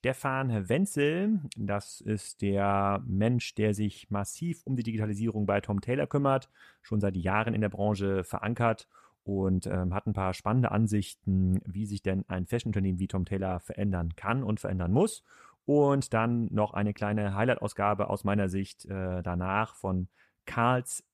Wenzel. Das ist der Mensch, der sich massiv um die Digitalisierung bei Tom Taylor kümmert, schon seit Jahren in der Branche verankert. Und äh, hat ein paar spannende Ansichten, wie sich denn ein Fashion-Unternehmen wie Tom Taylor verändern kann und verändern muss. Und dann noch eine kleine Highlight-Ausgabe aus meiner Sicht äh, danach von Karls